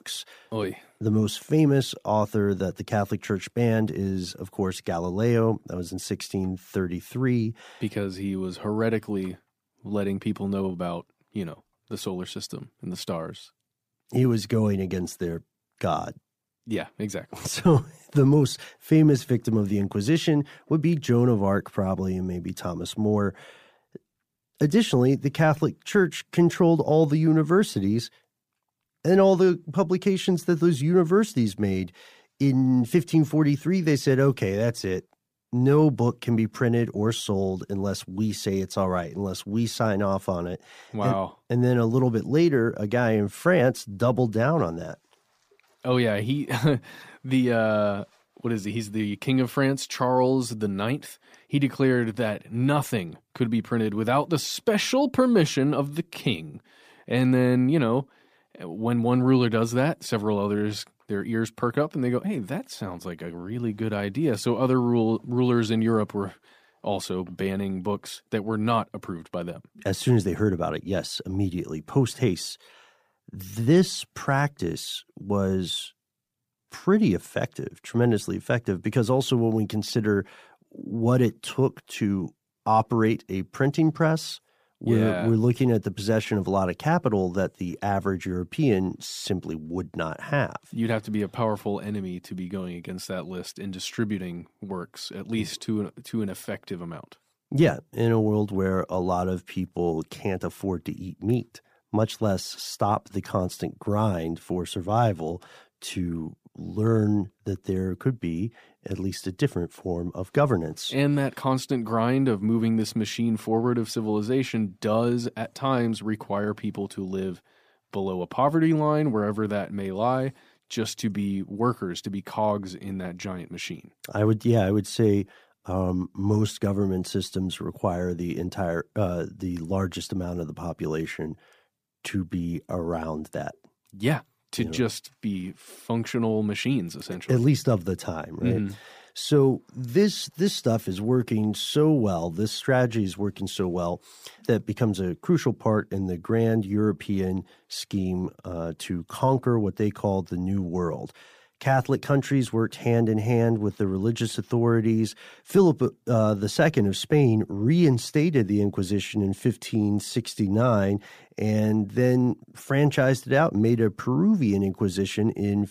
Oy. The most famous author that the Catholic Church banned is of course Galileo. That was in 1633 because he was heretically letting people know about, you know, the solar system and the stars. He was going against their god. Yeah, exactly. So the most famous victim of the Inquisition would be Joan of Arc, probably, and maybe Thomas More. Additionally, the Catholic Church controlled all the universities and all the publications that those universities made. In 1543, they said, okay, that's it. No book can be printed or sold unless we say it's all right, unless we sign off on it. Wow. And, and then a little bit later, a guy in France doubled down on that. Oh yeah, he, the uh, what is he? He's the king of France, Charles the Ninth. He declared that nothing could be printed without the special permission of the king. And then you know, when one ruler does that, several others their ears perk up and they go, "Hey, that sounds like a really good idea." So other rule, rulers in Europe were also banning books that were not approved by them as soon as they heard about it. Yes, immediately post haste. This practice was pretty effective, tremendously effective, because also when we consider what it took to operate a printing press, we're, yeah. we're looking at the possession of a lot of capital that the average European simply would not have. You'd have to be a powerful enemy to be going against that list and distributing works, at least to an, to an effective amount. Yeah, in a world where a lot of people can't afford to eat meat. Much less stop the constant grind for survival to learn that there could be at least a different form of governance, and that constant grind of moving this machine forward of civilization does at times require people to live below a poverty line, wherever that may lie, just to be workers, to be cogs in that giant machine. I would, yeah, I would say um, most government systems require the entire, uh, the largest amount of the population. To be around that, yeah, to you know. just be functional machines, essentially, at least of the time. Right. Mm. So this this stuff is working so well. This strategy is working so well that it becomes a crucial part in the grand European scheme uh, to conquer what they call the New World catholic countries worked hand in hand with the religious authorities. philip uh, ii of spain reinstated the inquisition in 1569 and then franchised it out and made a peruvian inquisition in